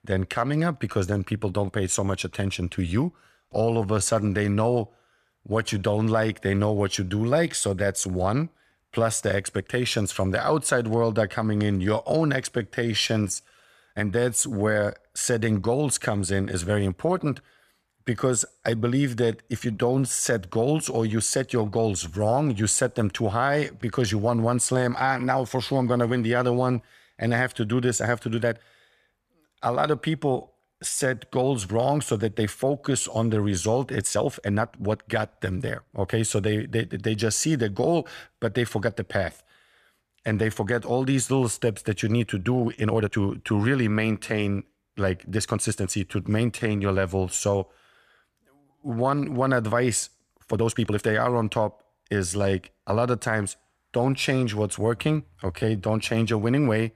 than coming up because then people don't pay so much attention to you. All of a sudden, they know what you don't like, they know what you do like. So that's one. Plus, the expectations from the outside world are coming in, your own expectations. And that's where setting goals comes in is very important because I believe that if you don't set goals or you set your goals wrong, you set them too high because you won one slam. Ah, now for sure I'm going to win the other one and i have to do this i have to do that a lot of people set goals wrong so that they focus on the result itself and not what got them there okay so they they, they just see the goal but they forget the path and they forget all these little steps that you need to do in order to to really maintain like this consistency to maintain your level so one one advice for those people if they are on top is like a lot of times don't change what's working okay don't change a winning way